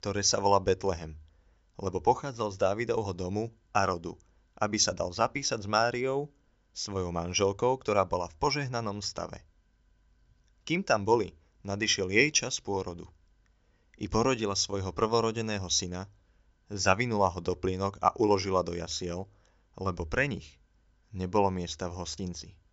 sa volá Betlehem, lebo pochádzal z Dávidovho domu a rodu, aby sa dal zapísať s Máriou, svojou manželkou, ktorá bola v požehnanom stave. Kým tam boli, nadišiel jej čas pôrodu. I porodila svojho prvorodeného syna, zavinula ho do plynok a uložila do jasiel, lebo pre nich nebolo miesta v hostinci.